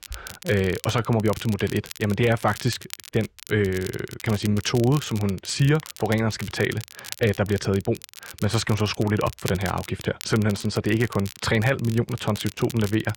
Øh, og så kommer vi op til model 1. Jamen det er faktisk den, øh, kan man sige, metode, som hun siger, forureneren skal betale, at der bliver taget i brug men så skal man så skrue lidt op for den her afgift her. Sådan, så det ikke kun 3,5 millioner ton CO2, den leverer,